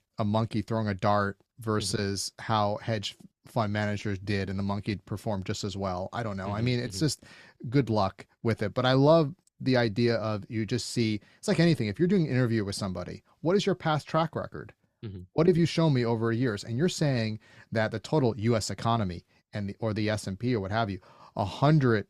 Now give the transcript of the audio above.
a monkey throwing a dart versus mm-hmm. how hedge fund managers did and the monkey performed just as well. I don't know. Mm-hmm. I mean, it's mm-hmm. just good luck. With it, but I love the idea of you just see. It's like anything. If you're doing an interview with somebody, what is your past track record? Mm-hmm. What have you shown me over years? And you're saying that the total U.S. economy and the or the S and P or what have you, a hundred